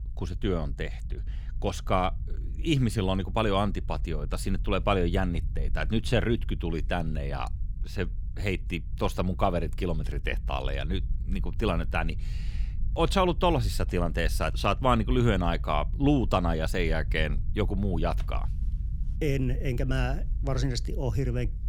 kun se työ on tehty koska ihmisillä on niin paljon antipatioita, sinne tulee paljon jännitteitä, Et nyt se rytky tuli tänne ja se heitti tuosta mun kaverit kilometritehtaalle ja nyt tilanne tämä, niin, kuin niin Ootko sä ollut tollaisissa tilanteissa, että sä oot vaan niin lyhyen aikaa luutana ja sen jälkeen joku muu jatkaa? En, enkä mä varsinaisesti ole hirveän